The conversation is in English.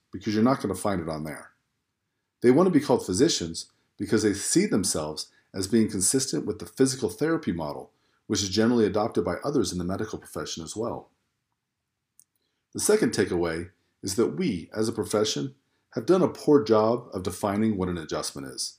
because you're not going to find it on there. They want to be called physicians because they see themselves. As being consistent with the physical therapy model, which is generally adopted by others in the medical profession as well. The second takeaway is that we, as a profession, have done a poor job of defining what an adjustment is.